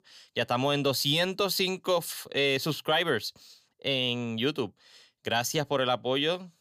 Ya estamos en 205 f- eh, subscribers en YouTube. Gracias por el apoyo,